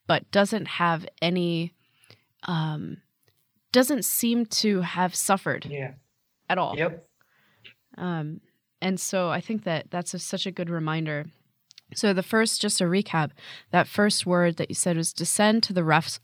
but doesn't have any um, doesn't seem to have suffered yeah. at all Yep. Um, and so I think that that's a, such a good reminder. So the first just a recap, that first word that you said was descend to the